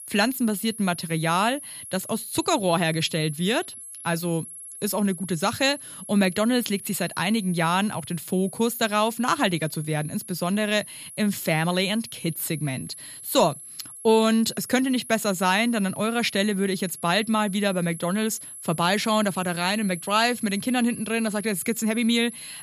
pflanzenbasiertem Material, das aus Zuckerrohr hergestellt wird. Also ist auch eine gute Sache. Und McDonalds legt sich seit einigen Jahren auch den Fokus darauf, nachhaltiger zu werden, insbesondere im Family and Kids Segment. So. Und es könnte nicht besser sein, dann an eurer Stelle würde ich jetzt bald mal wieder bei McDonalds vorbeischauen. Da fährt ihr rein in McDrive mit den Kindern hinten drin. Da sagt er, es gibt ein Happy Meal.